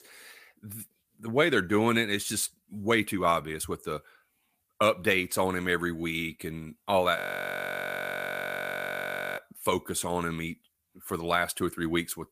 the way they're doing it. It's just way too obvious with the. Updates on him every week and all that focus on him for the last two or three weeks with